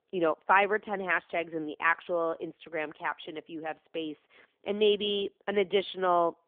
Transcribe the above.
you know 5 or 10 hashtags in the actual instagram caption if you have space and maybe an additional